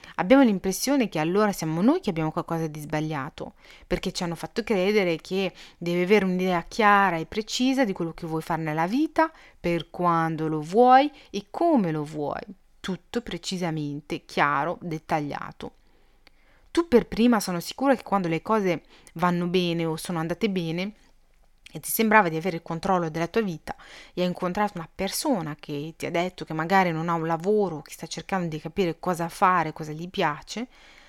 abbiamo l'impressione che allora siamo noi che abbiamo qualcosa di sbagliato perché ci hanno fatto credere che devi avere un'idea chiara e precisa di quello che vuoi fare nella vita, per quando lo vuoi e come lo vuoi. Tutto precisamente chiaro, dettagliato. Tu per prima sono sicura che quando le cose vanno bene o sono andate bene e ti sembrava di avere il controllo della tua vita e hai incontrato una persona che ti ha detto che magari non ha un lavoro, che sta cercando di capire cosa fare, cosa gli piace,